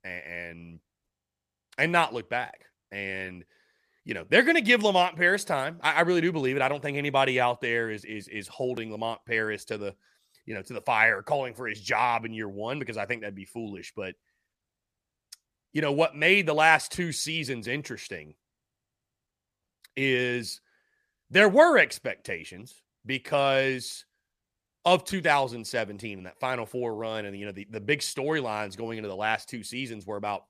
and and not look back. And you know they're going to give Lamont Paris time. I, I really do believe it. I don't think anybody out there is is is holding Lamont Paris to the. You know, to the fire calling for his job in year one because I think that'd be foolish. But, you know, what made the last two seasons interesting is there were expectations because of 2017 and that final four run. And, you know, the, the big storylines going into the last two seasons were about